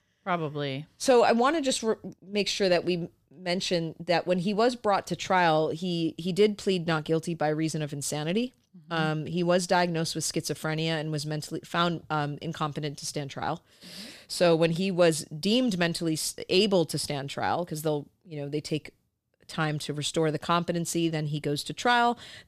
Probably. So I want to just re- make sure that we mention that when he was brought to trial, he he did plead not guilty by reason of insanity. Mm-hmm. Um, he was diagnosed with schizophrenia and was mentally found um, incompetent to stand trial. Mm-hmm. So when he was deemed mentally able to stand trial, because they'll you know they take. Time to restore the competency, then he goes to trial.